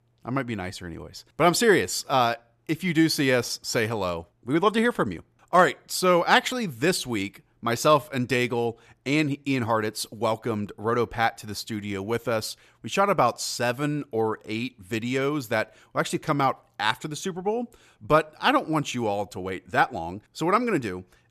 I might be nicer, anyways. But I'm serious. Uh, if you do see us, say hello. We would love to hear from you. All right. So, actually, this week, myself and Daigle and Ian Harditz welcomed Roto Pat to the studio with us. We shot about seven or eight videos that will actually come out after the Super Bowl. But I don't want you all to wait that long. So, what I'm going to do